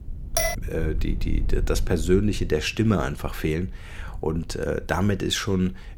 die, die, die, das Persönliche der Stimme einfach fehlen. Und äh, damit ist schon